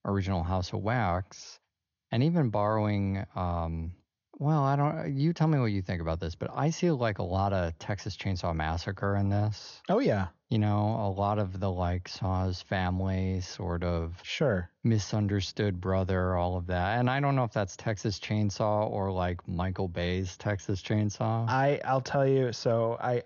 original House of Wax and even borrowing. Um, well i don't you tell me what you think about this but i see like a lot of texas chainsaw massacre in this oh yeah you know a lot of the like saws family sort of sure misunderstood brother all of that and i don't know if that's texas chainsaw or like michael bay's texas chainsaw I, i'll tell you so I,